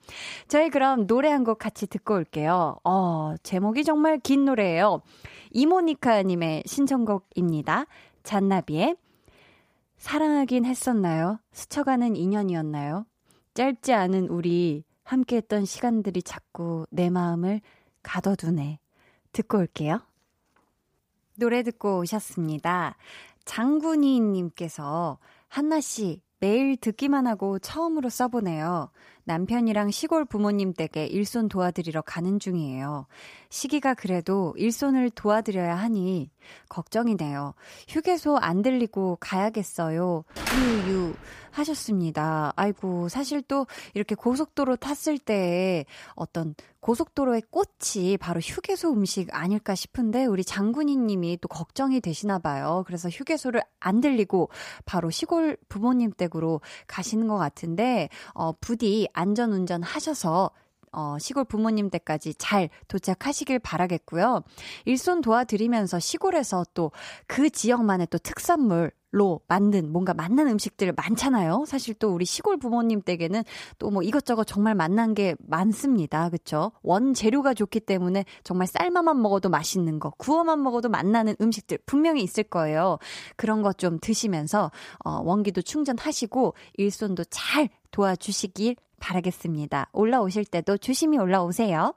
저희 그럼 노래 한곡 같이 듣고 올게요. 어, 제목이 정말 긴 노래예요. 이모니카님의 신청곡입니다. 잔나비의 사랑하긴 했었나요? 스쳐가는 인연이었나요? 짧지 않은 우리 함께했던 시간들이 자꾸 내 마음을 가둬두네. 듣고 올게요. 노래 듣고 오셨습니다. 장군이님께서, 한나씨, 매일 듣기만 하고 처음으로 써보네요. 남편이랑 시골 부모님 댁에 일손 도와드리러 가는 중이에요. 시기가 그래도 일손을 도와드려야 하니 걱정이네요. 휴게소 안 들리고 가야겠어요. 유유 하셨습니다. 아이고 사실 또 이렇게 고속도로 탔을 때 어떤 고속도로의 꽃이 바로 휴게소 음식 아닐까 싶은데 우리 장군이님이 또 걱정이 되시나 봐요. 그래서 휴게소를 안 들리고 바로 시골 부모님 댁으로 가시는 것 같은데 어, 부디. 안전 운전 하셔서 시골 부모님 댁까지 잘 도착하시길 바라겠고요. 일손 도와드리면서 시골에서 또그 지역만의 또 특산물로 만든 뭔가 맛난 음식들 많잖아요. 사실 또 우리 시골 부모님 댁에는 또뭐 이것저것 정말 맛난 게 많습니다. 그렇죠. 원 재료가 좋기 때문에 정말 삶아만 먹어도 맛있는 거, 구워만 먹어도 맛나는 음식들 분명히 있을 거예요. 그런 것좀 드시면서 원기도 충전하시고 일손도 잘 도와주시길. 바라겠습니다. 올라오실 때도 조심히 올라오세요.